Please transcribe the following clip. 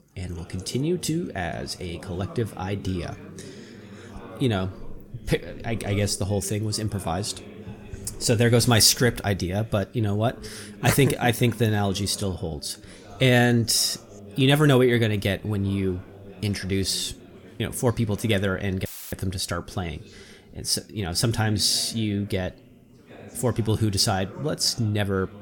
and will continue to as a collective idea you know i, I guess the whole thing was improvised so there goes my script idea but you know what i think i think the analogy still holds and you never know what you're going to get when you introduce, you know, four people together and get them to start playing, and so you know sometimes you get four people who decide let's never